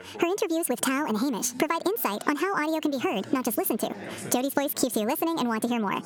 Her interviews with Tal and Hamish provide insight on how audio can be heard, not just listened to. Jodi's voice keeps you listening and want to hear more.